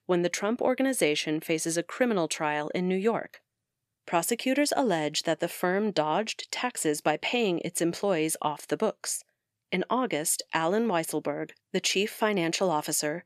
when the Trump Organization faces a criminal trial in New York. Prosecutors allege that the firm dodged taxes by paying its employees off the books. In August, Alan Weisselberg, the chief financial officer,